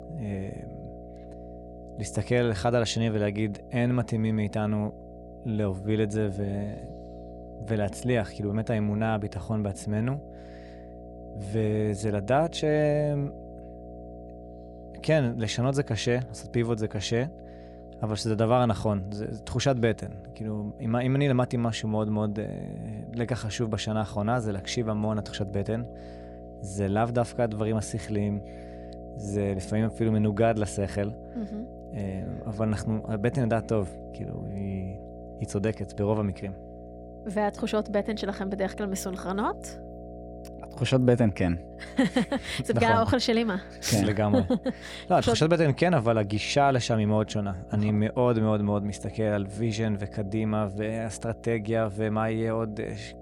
להסתכל אחד על השני ולהגיד, אין מתאימים מאיתנו להוביל את זה ולהצליח, כאילו באמת האמונה, הביטחון בעצמנו. וזה לדעת ש... כן, לשנות זה קשה, לעשות פיווט זה קשה. אבל שזה הדבר הנכון, זה, זה תחושת בטן. כאילו, אם, אם אני למדתי משהו מאוד מאוד, אה, לקח חשוב בשנה האחרונה, זה להקשיב המון לתחושת בטן. זה לאו דווקא הדברים השכליים, זה לפעמים אפילו מנוגד לשכל. Mm-hmm. אה, אבל אנחנו, הבטן היא טוב, כאילו, היא, היא צודקת ברוב המקרים. והתחושות בטן שלכם בדרך כלל מסונכרנות? התחושות בטן כן. זה בגלל האוכל של אמא. כן, לגמרי. לא, התחושות בטן כן, אבל הגישה לשם היא מאוד שונה. אני מאוד מאוד מאוד מסתכל על ויז'ן וקדימה, ואסטרטגיה, ומה יהיה עוד